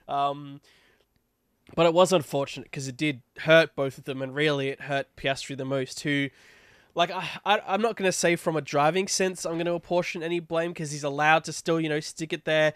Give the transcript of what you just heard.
Mm. Um, but it was unfortunate, because it did hurt both of them, and really it hurt Piastri the most, who... Like, I, I, I'm not going to say from a driving sense I'm going to apportion any blame, because he's allowed to still, you know, stick it there.